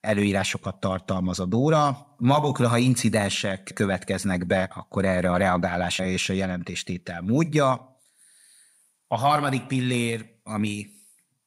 előírásokat tartalmaz a Dóra. Magukra, ha incidensek következnek be, akkor erre a reagálása és a jelentéstétel módja. A harmadik pillér, ami